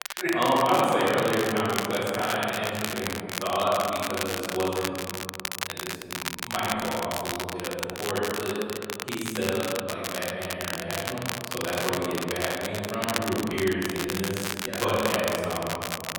Um, I would say earlier comics that's kind of an interesting thought because wasn't and this might go off a little bit of the court, but he set up like Batman International, so that's where we get Batwing from, right. who appears in this, yeah. but as um